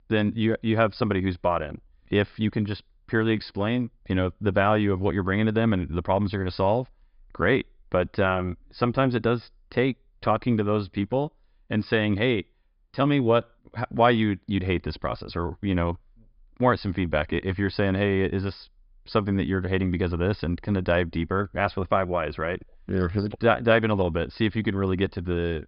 then you you have somebody who's bought in. If you can just purely explain, you know, the value of what you're bringing to them and the problems you're going to solve, great. But um, sometimes it does take talking to those people and saying, "Hey, tell me what wh- why you'd, you'd hate this process," or you know. Want some feedback? If you're saying, "Hey, is this something that you're hating because of this?" and kind of dive deeper, ask for the five whys, right? Yeah. D- dive in a little bit, see if you can really get to the